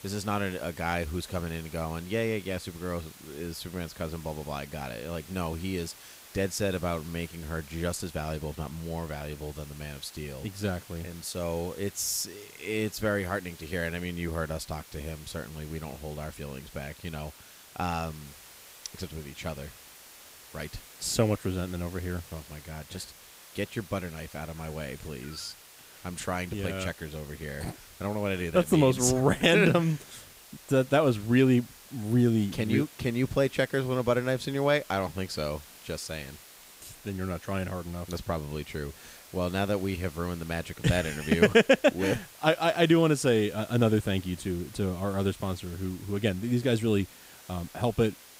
this is not a, a guy who's coming in and going yeah yeah yeah supergirl is superman's cousin blah blah blah i got it like no he is dead set about making her just as valuable if not more valuable than the man of steel exactly and so it's it's very heartening to hear and i mean you heard us talk to him certainly we don't hold our feelings back you know um except with each other Right, so much resentment over here. Oh my God! Just get your butter knife out of my way, please. I'm trying to yeah. play checkers over here. I don't know what I did. That That's means. the most random. That that was really, really. Can re- you can you play checkers when a butter knife's in your way? I don't think so. Just saying. Then you're not trying hard enough. That's probably true. Well, now that we have ruined the magic of that interview, with... I I do want to say another thank you to to our other sponsor, who who again these guys really um, help it.